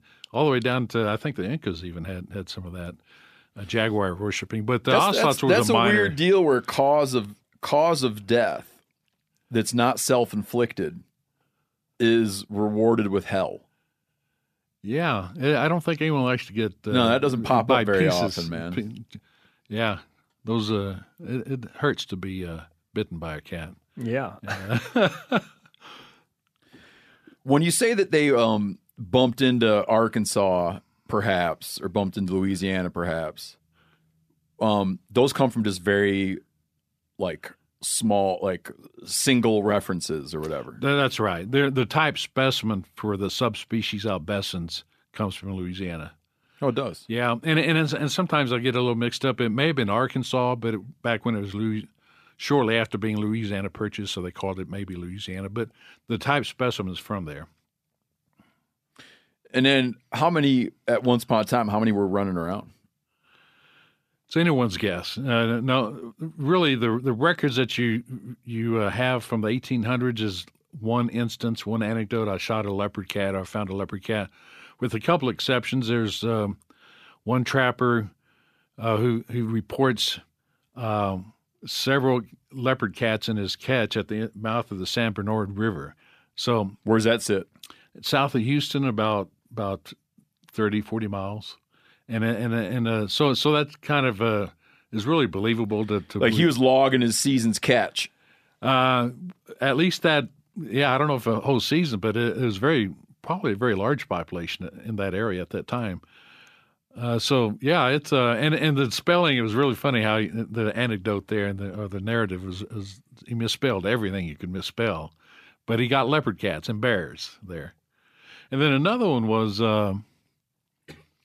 all the way down to i think the incas even had, had some of that uh, jaguar worshiping but the aztecs were the a, a minor. weird deal where cause of cause of death that's not self-inflicted is rewarded with hell. Yeah. I don't think anyone likes to get. Uh, no, that doesn't pop up very pieces. often, man. Yeah. Those, uh, it, it hurts to be, uh, bitten by a cat. Yeah. Uh, when you say that they, um, bumped into Arkansas, perhaps, or bumped into Louisiana, perhaps, um, those come from just very, like. Small like single references or whatever. That's right. They're, the type specimen for the subspecies albescens comes from Louisiana. Oh, it does. Yeah, and and, and, it's, and sometimes I get a little mixed up. It may have been Arkansas, but it, back when it was Louis, shortly after being Louisiana purchased, so they called it maybe Louisiana. But the type specimen is from there. And then, how many at once? spot time. How many were running around? It's anyone's guess. Uh, no, really, the, the records that you you uh, have from the 1800s is one instance, one anecdote. i shot a leopard cat. i found a leopard cat. with a couple exceptions, there's um, one trapper uh, who, who reports uh, several leopard cats in his catch at the mouth of the san bernard river. so where's that sit? south of houston, about, about 30, 40 miles. And and and uh, so so that's kind of uh, is really believable. To, to like believe. he was logging his season's catch, uh, at least that. Yeah, I don't know if a whole season, but it, it was very probably a very large population in that area at that time. Uh, so yeah, it's uh, and and the spelling. It was really funny how he, the anecdote there and the, or the narrative was, was he misspelled everything you could misspell, but he got leopard cats and bears there, and then another one was. Uh,